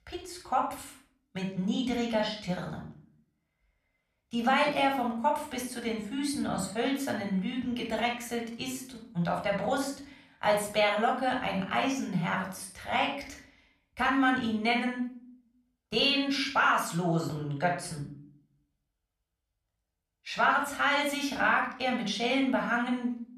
mit niedriger Stirne. Die, weil er vom Kopf bis zu den Füßen aus hölzernen Lügen gedrechselt ist und auf der Brust als Berlocke ein Eisenherz trägt, kann man ihn nennen den Spaßlosen Götzen. Schwarzhalsig ragt er mit Schellen behangen